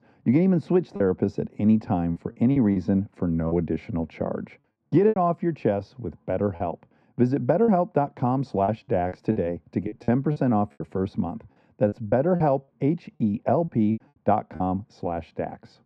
You can even switch therapists at any time for any reason for no additional charge. Get it off your chest with BetterHelp. Visit BetterHelp.com/Dax today to get 10 percent off your first month. That's BetterHelp hel slash dax